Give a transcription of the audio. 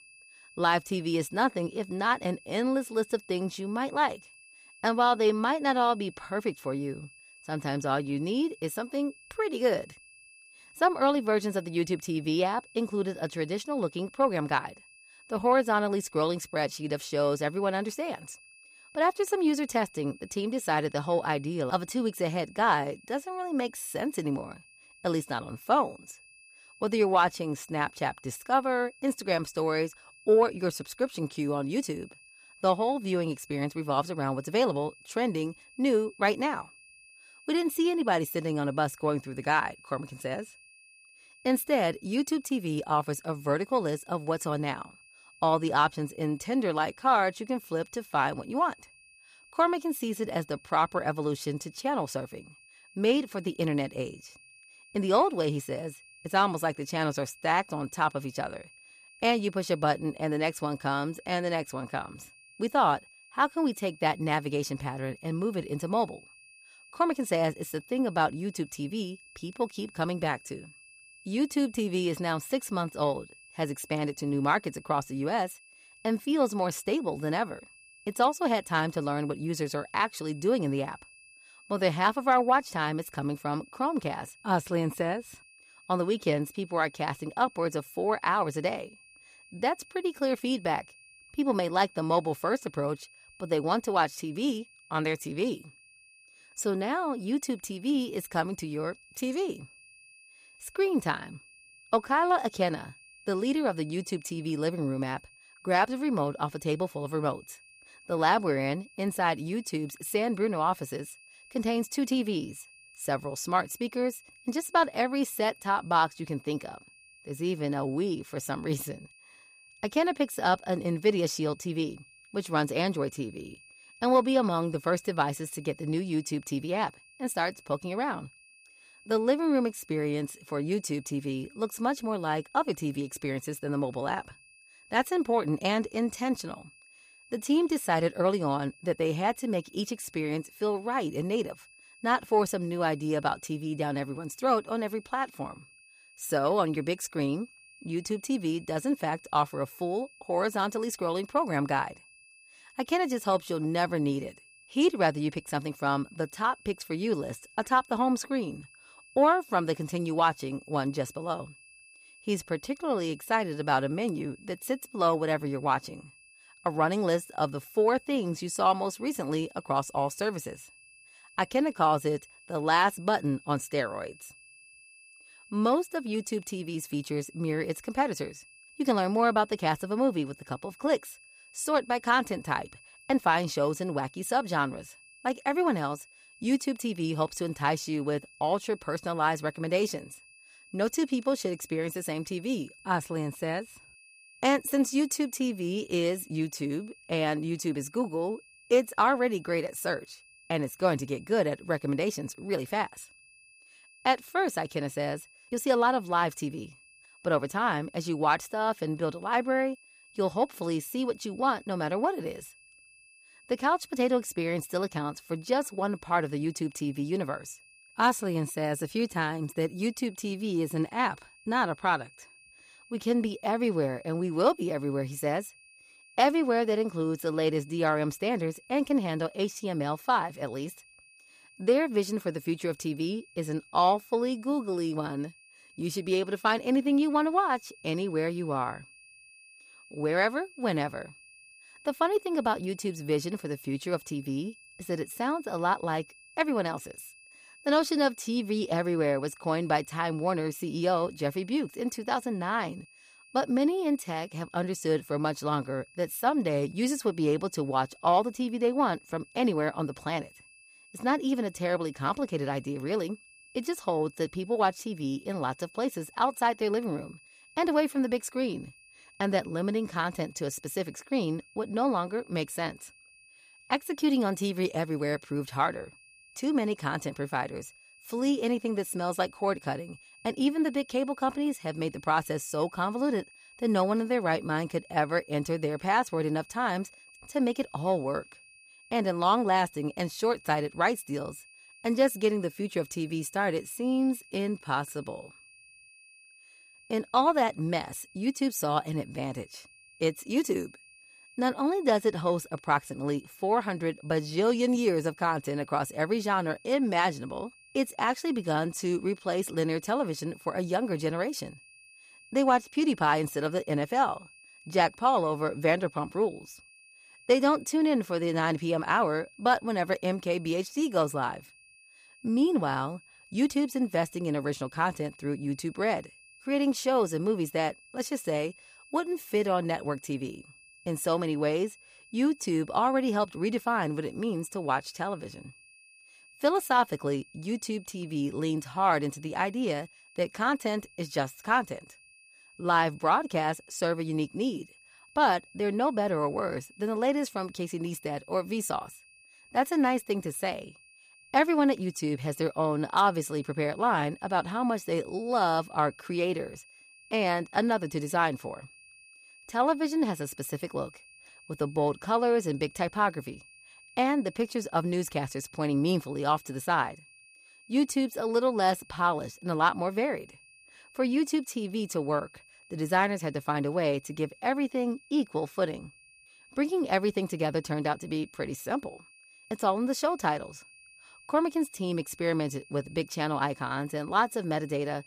Live TV is nothing if not an endless list of things you might like. And while they might not all be perfect for you, sometimes all you need is something pretty good. Some early versions of the YouTube TV app included a traditional looking program guide, the horizontally scrolling spreadsheet of shows everyone understands. But after some user testing, the team decided the whole idea of a two weeks ahead guide doesn't really make sense anymore, at least not on phones. Whether you're watching Snapchat Discover, Instagram Stories, or your subscription queue on YouTube, the whole viewing experience revolves around what's available, trending, new, right now. We didn't see anybody sitting on a bus going through the guide, Cormacan says. Instead, YouTube TV offers a vertical list of what's on now, all the options in Tinder like cards you can flip to find what you want. Cormacan sees it as the proper evolution to channel surfing, made for the internet age. In the old way, he says, it's almost like the channels are stacked on top of each other. And you push a button and the next one comes and the next one comes. We thought, how can we take that navigation pattern and move it into mobile? Cormacan says it's the thing about YouTube TV people keep coming back to. YouTube TV is now six months old, has expanded to new markets across the US, and feels more stable than ever. It's also had time to learn what users are actually doing in the app. More well, than half of our watch time is coming from Chromecast, Aslan says. On the weekends, people are casting upwards of four hours a day. That's pretty clear feedback. People may like the mobile first approach, but they want to watch TV on their TV. So now YouTube TV is coming to your TV. Screen time. Okaila Akena, the leader of the YouTube TV living room app, grabs a remote off a table full of remotes. The lab we're in, inside YouTube's San Bruno offices, contains two TVs. Several smart speakers, and just about every set top box you can think of. There's even a Wii for some reason. Akena picks up an Nvidia Shield TV, which runs Android TV, and will be among the first devices to get the new YouTube TV app and starts poking around. The living room experience for YouTube TV looks much more like other TV experiences than the mobile app. That's important and intentional. The team decided early on that they had to make each experience feel right and native not for some new idea about TV down everyone's throat on every platform. So, on your big screen, YouTube TV does in fact offer a full, horizontally scrolling program guide. I kind of just hopes you'll never need it. He'd rather you pick something from the top picks for you list atop the home screen, or from the continue watching one just below. He's particularly excited about a menu that sits below whatever you're watching. A running list of the four things you saw most recently across all services. Akenna calls it the last button on steroids. Most of YouTube TV's features mirror its competitors. You can learn more about the cast of a movie with a couple of clicks, sort by content type, and find shows in wacky subgenres. Like everyone else, YouTube TV hopes to entice you with ultra personalized recommendations. No two people should experience the same TV, Oslian says. And since YouTube TV is YouTube and YouTube is Google, it's already great at search. And it's going to get good at recommendations really fast. At first, Ikinna says, you'll see a lot of live TV. But over time, as you watch stuff and build a library, you'll hopefully see what you want no matter what it is. The couch potato experience still accounts for just one part of the YouTube TV universe. Oslian says a few times that YouTube TV is an app, not a product. We can be everywhere and we will be everywhere," he says everywhere that includes the latest DRM standards and can handle HTML5, at least. Their vision for the future of TV is an awfully googly one. You should be able to find anything you want to watch anywhere you are. Wherever, whenever. The funny thing about YouTube's vision for the future of TV is that it sounds a lot like everyone else's. The notion of TV everywhere was coined by Time Warner CEO Jeffrey Bukes in 2009. But many in tech have understood for much longer that someday users would be able to watch all the TV they want from anywhere on the planet. It's not even a terribly complicated idea, really. It just holds that people watch TV in lots of places outside their living room and away from the big screen, and that limiting content to a specific screen would no longer make sense. Executing on TV Everywhere proved harder. Too many content providers. Flee anything that smells like cord cutting, and even the big cable companies have made the process so convoluted that no one in their right mind could ever enter their password enough times to make it all work. And in long lasting and short sighted rights deals, and just getting the future of TV started seems impossible. In all that mess, YouTube saw an advantage it's YouTube. Not only does it host approximately 400 bajillion years of content across every genre imaginable, it's actually begun to replace linear television for a younger generation they watch pewdiepie instead of the nfl jack paul over vanderpump rules they don't tune in for the 9pm hour but whenever mkbhd goes live meanwhile youtube's investing in original content through youtube red creating shows and movies that let's just say wouldn't fit on network tv in so many ways youtube already helped redefine what it means to watch television Philosophically, YouTube TV leans hard into the idea that content is just content. Live broadcasts serve a unique need, but they're no better or worse than the latest from Casey Neistat or Vsauce. That's a nice thing to say. Everyone at YouTube has their own obviously prepared line about how much they love our creators and another to design for. Television has a specific look, with the bold colors and big typography. And the pictures of newscasters pointing meaningfully off to the side. YouTube's a little less polished and a lot more varied. For YouTube TV to work, the designers had to find a way to give everything equal footing. Bringing everything together turned out to be pretty simple. It's all in the show titles. Cormacan's team experimented with big channel icons and lots of metadata